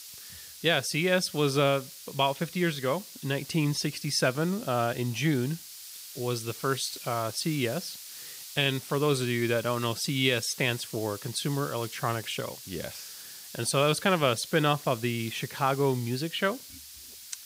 yeah ces was uh, about 50 years ago in 1967 uh, in june was the first uh, ces and for those of you that don't know ces stands for consumer electronics show yes and so that was kind of a spin-off of the chicago music show